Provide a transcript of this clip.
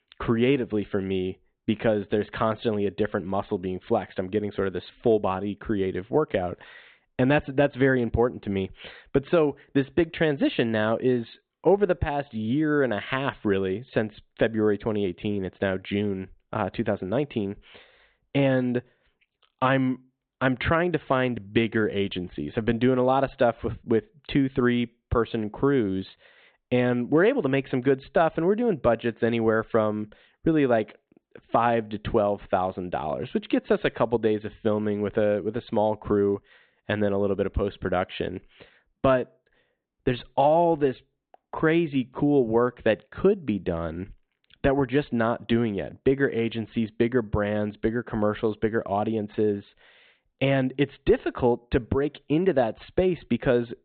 creatively for me because there's constantly a different muscle being flexed. I'm getting sort of this full body creative workout, and that's that's very important to me. But so this big transition now is over the past year and a half, really since February 2018. It's now June uh, 2019, and. I'm I'm trying to find bigger agencies. I've been doing a lot of stuff with, with two, three person crews, and we're able to make some good stuff, and we're doing budgets anywhere from really like five to twelve thousand dollars, which gets us a couple days of filming with a with a small crew and then a little bit of post-production. But there's all this crazy cool work that could be done that we're just not doing yet. Bigger agencies, bigger brands, bigger commercials, bigger audiences. And it's difficult to break into that space because